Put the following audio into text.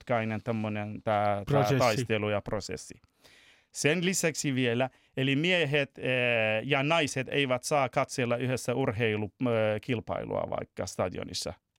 tämmöinen tämä taistelu ja prosessi. Sen lisäksi vielä, eli miehet ja naiset eivät saa katsella yhdessä urheilukilpailua vaikka stadionissa.